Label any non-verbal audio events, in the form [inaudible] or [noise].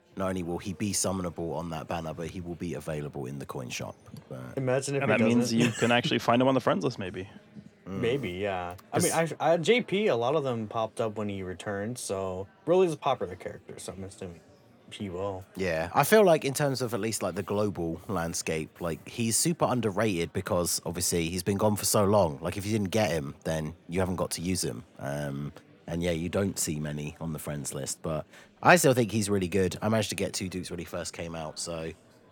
not only will he be summonable on that banner, but he will be available in the coin shop. Imagine if that means you [laughs] can actually find him on the friends list, maybe. Maybe, yeah. I mean I I JP a lot of them popped up when he returned. So really is a popular character, so I'm assuming he will. Yeah. I feel like in terms of at least like the global landscape, like he's super underrated because obviously he's been gone for so long. Like if you didn't get him, then you haven't got to use him. Um and yeah, you don't see many on the friends list. But I still think he's really good. I managed to get two dudes when he first came out, so